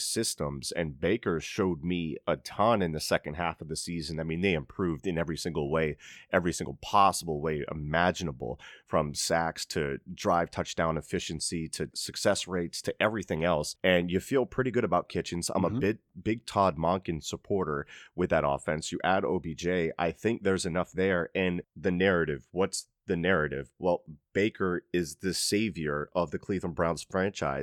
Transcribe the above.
systems. And Baker showed me a ton in the second half of the season. I mean, they improved in every single way, every single possible way imaginable, from sacks to drive touchdown efficiency to success rates to everything else. And you feel pretty good about Kitchens. I'm mm-hmm. a big big Todd Monken supporter with that offense. You add OBJ. I think there's enough there in the narrative. What's the narrative well baker is the savior of the cleveland browns